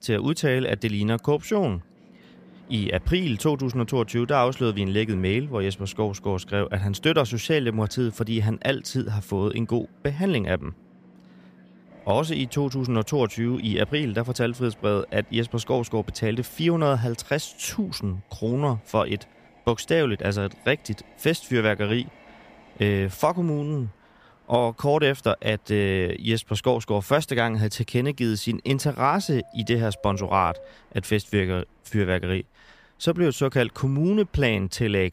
til at udtale, at det ligner korruption. I april 2022 der afslørede vi en lækket mail, hvor Jesper Skovsgaard skrev, at han støtter Socialdemokratiet, fordi han altid har fået en god behandling af dem. Også i 2022 i april der fortalte Frihedsbredet, at Jesper Skovsgaard betalte 450.000 kroner for et bogstaveligt, altså et rigtigt festfyrværkeri, for kommunen, og kort efter, at Jesper Skovsgaard første gang havde tilkendegivet sin interesse i det her sponsorat af et festfyrværkeri, så blev et såkaldt